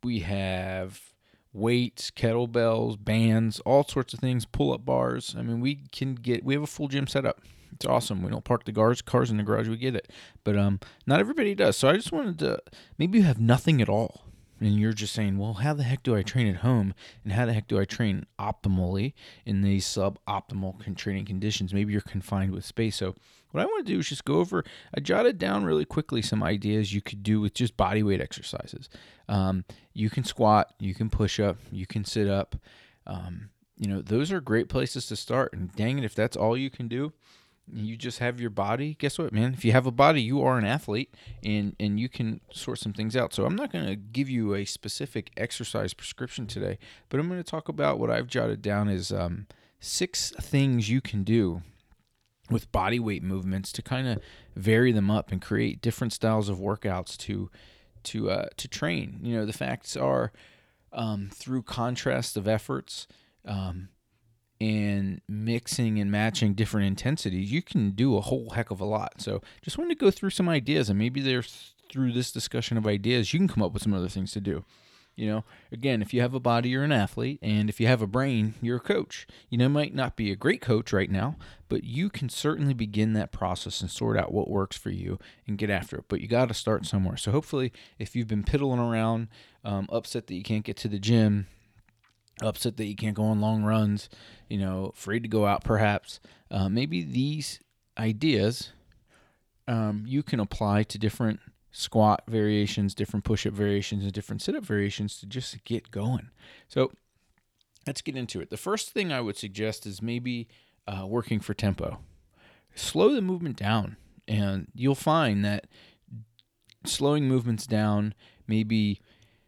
we have weights kettlebells bands all sorts of things pull up bars i mean we can get we have a full gym set up it's awesome we don't park the cars in the garage we get it but um not everybody does so i just wanted to maybe you have nothing at all and you're just saying well how the heck do i train at home and how the heck do i train optimally in these suboptimal training conditions maybe you're confined with space so what i want to do is just go over i jotted down really quickly some ideas you could do with just body weight exercises um, you can squat you can push up you can sit up um, you know those are great places to start and dang it if that's all you can do you just have your body. Guess what, man? If you have a body, you are an athlete, and, and you can sort some things out. So I'm not going to give you a specific exercise prescription today, but I'm going to talk about what I've jotted down as um, six things you can do with body weight movements to kind of vary them up and create different styles of workouts to to uh, to train. You know, the facts are um, through contrast of efforts. Um, and mixing and matching different intensities, you can do a whole heck of a lot. So, just wanted to go through some ideas, and maybe there's through this discussion of ideas, you can come up with some other things to do. You know, again, if you have a body, you're an athlete, and if you have a brain, you're a coach. You know, might not be a great coach right now, but you can certainly begin that process and sort out what works for you and get after it. But you got to start somewhere. So, hopefully, if you've been piddling around, um, upset that you can't get to the gym. Upset that you can't go on long runs, you know, afraid to go out perhaps. Uh, maybe these ideas um, you can apply to different squat variations, different push up variations, and different sit up variations to just get going. So let's get into it. The first thing I would suggest is maybe uh, working for tempo. Slow the movement down, and you'll find that slowing movements down, maybe